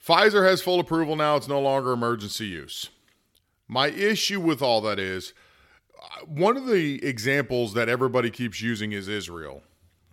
has full approval now. It's no longer emergency use. My issue with all that is one of the examples that everybody keeps using is Israel.